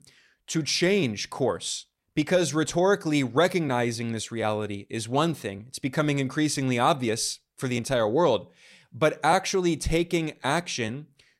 to change course. Because rhetorically recognizing this reality is one thing, it's becoming increasingly obvious for the entire world, but actually taking action